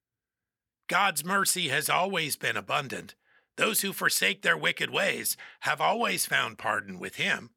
God's mercy has always been abundant. Those who forsake their wicked ways have always found pardon with him.